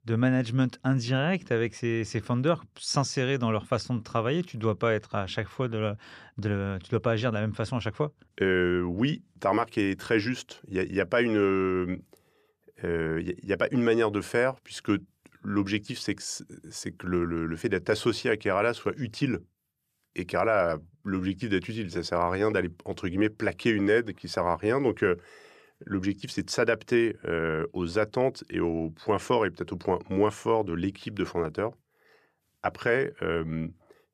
de management indirect avec ces founders, s'insérer dans leur façon de travailler. Tu ne dois, de de dois pas agir de la même façon à chaque fois euh, Oui, ta remarque est très juste. Il n'y a, a, euh, a, a pas une manière de faire, puisque l'objectif, c'est que, c'est, c'est que le, le, le fait d'être associé à Kerala soit utile. Et Kerala L'objectif d'être utile, ça ne sert à rien d'aller, entre guillemets, plaquer une aide qui ne sert à rien. Donc, euh, l'objectif, c'est de s'adapter euh, aux attentes et aux points forts et peut-être aux points moins forts de l'équipe de fondateurs. Après, il